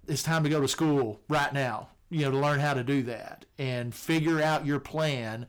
it's time to go to school right now, you know, to learn how to do that and figure out your plan